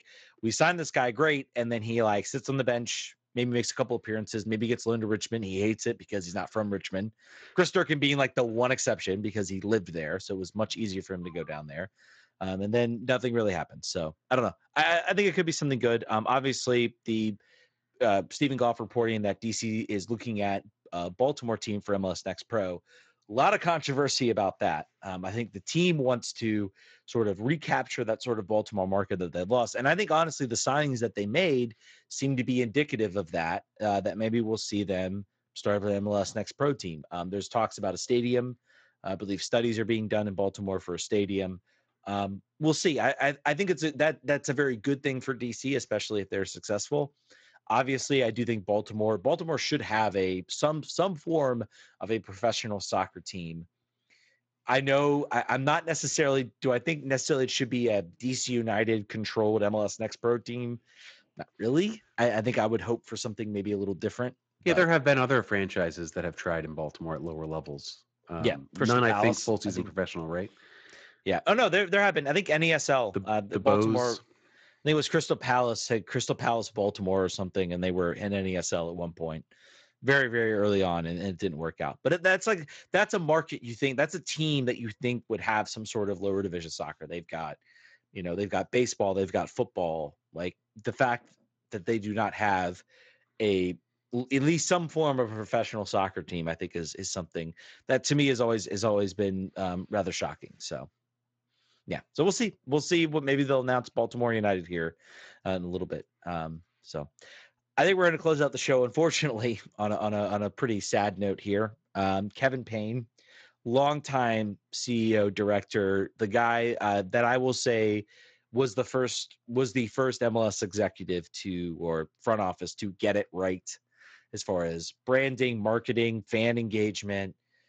we signed this guy, great, and then he like sits on the bench maybe makes a couple appearances maybe gets loaned to richmond he hates it because he's not from richmond chris durkin being like the one exception because he lived there so it was much easier for him to go down there um, and then nothing really happens. so i don't know I, I think it could be something good um, obviously the uh, stephen goff reporting that dc is looking at a baltimore team for mls next pro a lot of controversy about that. Um, I think the team wants to sort of recapture that sort of Baltimore market that they lost, and I think honestly the signings that they made seem to be indicative of that. Uh, that maybe we'll see them start for MLS next pro team. Um, there's talks about a stadium. I believe studies are being done in Baltimore for a stadium. Um, we'll see. I, I, I think it's a, that that's a very good thing for DC, especially if they're successful. Obviously, I do think Baltimore. Baltimore should have a some some form of a professional soccer team. I know I, I'm not necessarily. Do I think necessarily it should be a DC United controlled MLS next pro team? Not really. I, I think I would hope for something maybe a little different. But. Yeah, there have been other franchises that have tried in Baltimore at lower levels. Um, yeah, none Dallas, I think full season professional, right? Yeah. Oh no, there there have been. I think NESL the, uh, the Baltimore. Bose. I think it was crystal palace had crystal palace baltimore or something and they were in nesl at one point very very early on and, and it didn't work out but that's like that's a market you think that's a team that you think would have some sort of lower division soccer they've got you know they've got baseball they've got football like the fact that they do not have a at least some form of a professional soccer team i think is is something that to me has always has always been um rather shocking so yeah, so we'll see. We'll see what maybe they'll announce Baltimore United here uh, in a little bit. Um, so I think we're going to close out the show, unfortunately, on a, on a, on a pretty sad note here. Um, Kevin Payne, longtime CEO, director, the guy uh, that I will say was the first was the first MLS executive to or front office to get it right as far as branding, marketing, fan engagement.